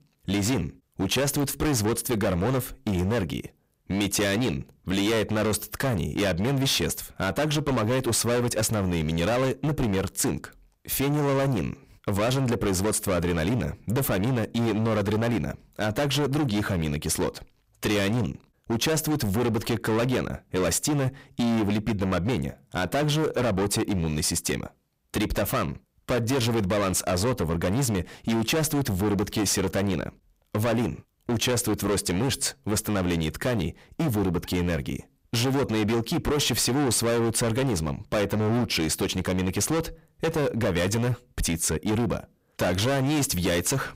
Лизин участвует в производстве гормонов и энергии. Метионин влияет на рост тканей и обмен веществ, а также помогает усваивать основные минералы, например, цинк. Фенилаланин важен для производства адреналина, дофамина и норадреналина, а также других аминокислот. Трианин участвует в выработке коллагена, эластина и в липидном обмене, а также работе иммунной системы. Триптофан поддерживает баланс азота в организме и участвует в выработке серотонина. Валин – участвует в росте мышц, восстановлении тканей и выработке энергии. Животные белки проще всего усваиваются организмом, поэтому лучший источник аминокислот – это говядина, птица и рыба. Также они есть в яйцах,